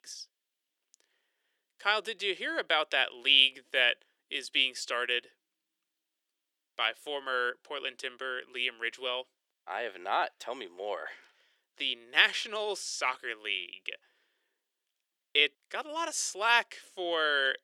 Kyle, did you hear about that league that is being started? By former Portland Timber Liam Ridgewell. I have not. Tell me more. The National Soccer League. It got a lot of slack for